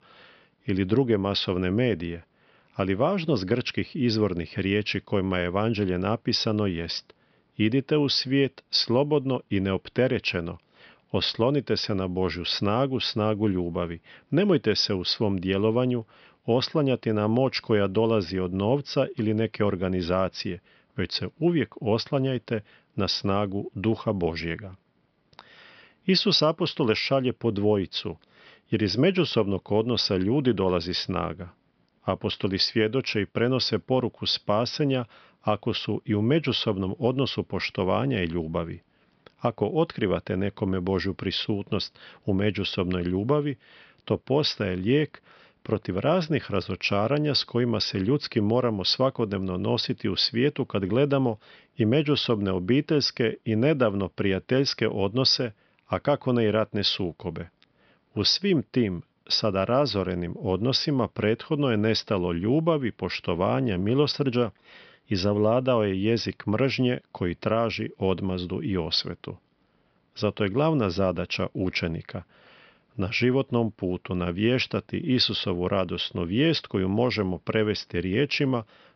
ili druge masovne medije ali važnost grčkih izvornih riječi kojima je evanđelje napisano jest idite u svijet slobodno i neopterećeno oslonite se na božju snagu snagu ljubavi nemojte se u svom djelovanju oslanjati na moć koja dolazi od novca ili neke organizacije već se uvijek oslanjajte na snagu duha božjega isus apostole šalje po dvojicu jer iz međusobnog odnosa ljudi dolazi snaga Apostoli svjedoče i prenose poruku spasenja ako su i u međusobnom odnosu poštovanja i ljubavi. Ako otkrivate nekome Božju prisutnost u međusobnoj ljubavi, to postaje lijek protiv raznih razočaranja s kojima se ljudski moramo svakodnevno nositi u svijetu kad gledamo i međusobne obiteljske i nedavno prijateljske odnose, a kako ne i ratne sukobe. U svim tim sada razorenim odnosima, prethodno je nestalo ljubav i poštovanje, milosrđa i zavladao je jezik mržnje koji traži odmazdu i osvetu. Zato je glavna zadaća učenika na životnom putu navještati Isusovu radosnu vijest koju možemo prevesti riječima,